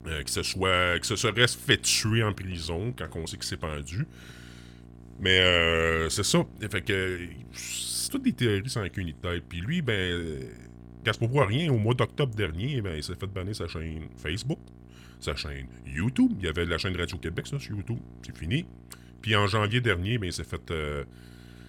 qui se, se serait fait tuer en prison quand on sait qu'il s'est pendu. Mais euh, c'est ça. Fait que c'est toutes des théories sans aucune idée. Puis lui, ben... Gaspouvois rien, au mois d'octobre dernier, ben, il s'est fait banner sa chaîne Facebook, sa chaîne YouTube. Il y avait la chaîne Radio Québec sur YouTube, c'est fini. Puis en janvier dernier, ben, il s'est fait.